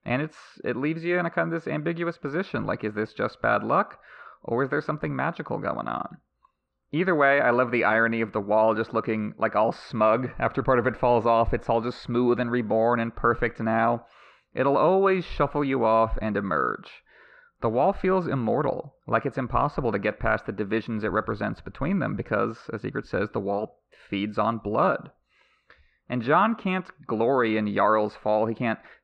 and it's it leaves you in a kind of this ambiguous position like is this just bad luck or is there something magical going on Either way, I love the irony of the wall just looking like all smug after part of it falls off. It's all just smooth and reborn and perfect now. It'll always shuffle you off and emerge. The wall feels immortal, like it's impossible to get past the divisions it represents between them, because, as Egret says, the wall feeds on blood. And John can't glory in Jarl's fall. He can't